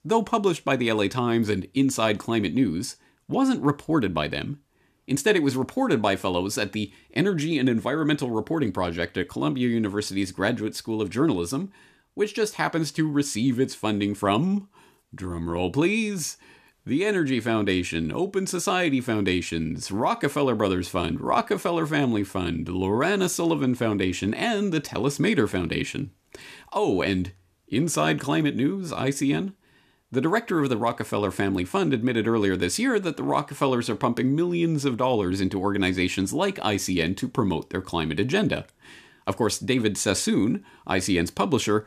though published by the LA Times and Inside Climate News, wasn't reported by them. Instead, it was reported by fellows at the Energy and Environmental Reporting Project at Columbia University's Graduate School of Journalism, which just happens to receive its funding from. Drumroll, please. The Energy Foundation, Open Society Foundations, Rockefeller Brothers Fund, Rockefeller Family Fund, Lorana Sullivan Foundation, and the Telus Mater Foundation. Oh, and Inside Climate News, ICN? the director of the rockefeller family fund admitted earlier this year that the rockefellers are pumping millions of dollars into organizations like icn to promote their climate agenda of course david sassoon icn's publisher